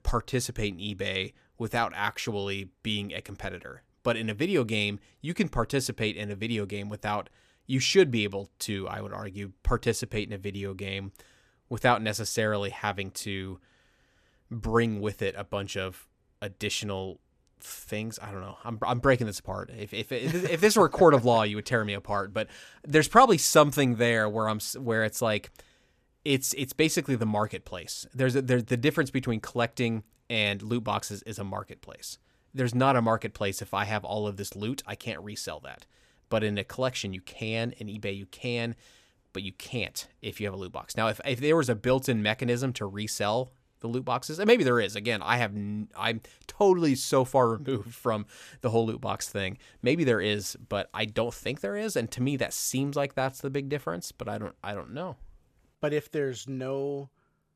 participate in eBay without actually being a competitor. But in a video game, you can participate in a video game without you should be able to, I would argue, participate in a video game without necessarily having to bring with it a bunch of additional things. I don't know'm I'm, I'm breaking this apart. If if, it, if this were a court of law, you would tear me apart. but there's probably something there where I'm where it's like it's it's basically the marketplace. There's a, there's the difference between collecting and loot boxes is a marketplace. There's not a marketplace if I have all of this loot, I can't resell that. But in a collection, you can. In eBay, you can, but you can't if you have a loot box. Now, if, if there was a built-in mechanism to resell the loot boxes, and maybe there is. Again, I have, n- I'm totally so far removed from the whole loot box thing. Maybe there is, but I don't think there is. And to me, that seems like that's the big difference. But I don't, I don't know. But if there's no